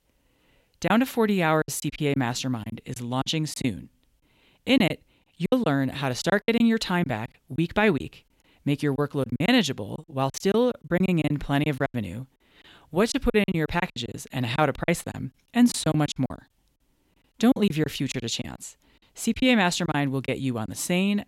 Down to 40 hours CPA mastermind is launching soon. In it, you'll learn how to start getting your time back week by week, make your workload manageable while still bringing in plenty of revenue, what to put in your packages and how to price them, and so much more. Don't leave your future to chance. CPA mastermind will get you on the sane